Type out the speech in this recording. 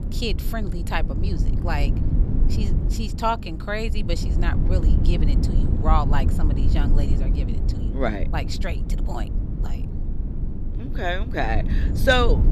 kid friendly type of music. Like she's she's talking crazy, but she's not really giving it to you raw like some of these young ladies are giving it to you right like straight to the point like okay, okay. so